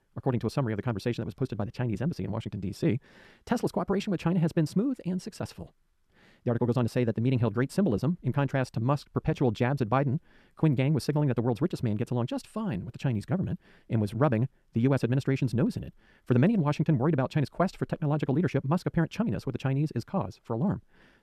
According to a summary of the conversation that was posted by the Chinese embassy in Washington, D.C., Tesla's cooperation with China has been smooth and successful. The article goes on to say that the meeting held great symbolism. In contrast to Musk's perpetual jabs at Biden, Quinn Gang was signaling that the world's richest man gets along just fine with the Chinese government and was rubbing the U.S. administration's nose in it. For the many in Washington worried about China's quest for technological leadership, Musk's apparent chumminess with the Chinese is cause for alarm.